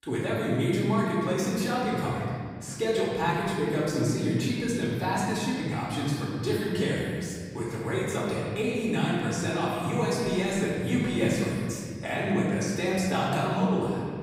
with every major marketplace and shopping cart. Schedule package pickups and see your cheapest and fastest shipping options from different carriers. With rates up to 89% off USPS and UPS rates. And with the Stamps.com mobile app,